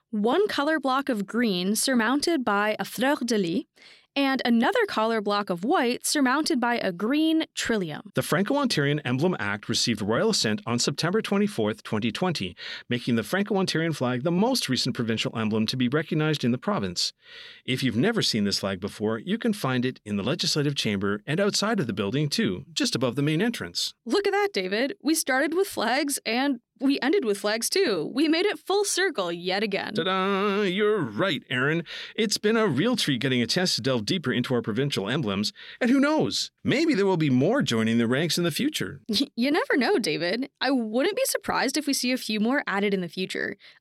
one color block of green surmounted by a fleur de lis. And another collar block of white surmounted by a green trillium. The Franco Ontarian Emblem Act received royal assent on September 24, 2020, making the Franco Ontarian flag the most recent provincial emblem to be recognized in the province. If you've never seen this flag before, you can find it in the Legislative Chamber and outside of the building, too, just above the main entrance. Look at that, David. We started with flags and. We ended with flags too. We made it full circle yet again. Ta da! You're right, Aaron. It's been a real treat getting a test to delve deeper into our provincial emblems. And who knows? Maybe there will be more joining the ranks in the future. You never know, David. I wouldn't be surprised if we see a few more added in the future,